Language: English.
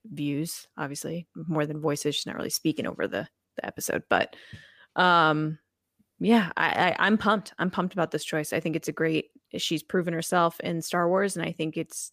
views, obviously, more than voices, she's not really speaking over the the episode. but um, yeah, I, I I'm pumped, I'm pumped about this choice. I think it's a great she's proven herself in Star Wars, and I think it's